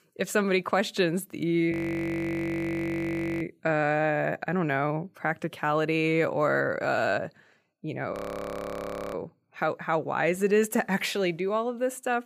if somebody questions the, uh, I don't know, practicality or, uh, you know, how how wise it is to actually do all of this stuff,